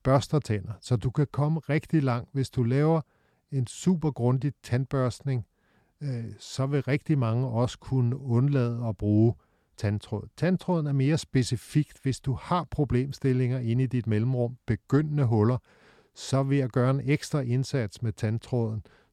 børster tænder, så du kan komme rigtig langt. Hvis du laver en super grundig tandbørstning, øh, så vil rigtig mange også kunne undlade at bruge tandtråd. Tandtråden er mere specifikt, hvis du har problemstillinger inde i dit mellemrum, begyndende huller, så ved at gøre en ekstra indsats med tandtråden,